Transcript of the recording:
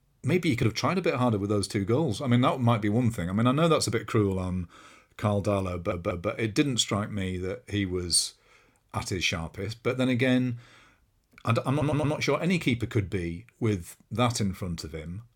maybe he could have tried a bit harder with those two goals. I mean, that might be one thing. I mean, I know that's a bit cruel on Carl Dallo, but it didn't strike me that he was is sharpest but then again I'm not sure any keeper could be with that in front of him